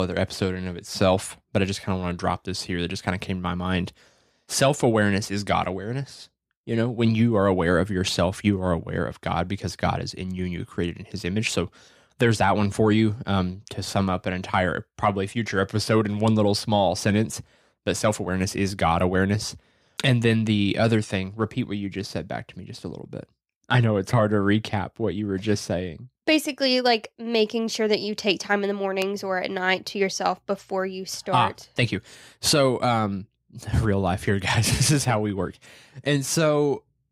other episode in of itself but i just kind of want to drop this here that just kind of came to my mind self-awareness is god awareness you know when you are aware of yourself you are aware of god because god is in you and you created in his image so there's that one for you um to sum up an entire probably future episode in one little small sentence but self-awareness is god awareness and then the other thing, repeat what you just said back to me just a little bit. I know it's hard to recap what you were just saying. Basically, like making sure that you take time in the mornings or at night to yourself before you start. Ah, thank you. So, um, real life here, guys, this is how we work. And so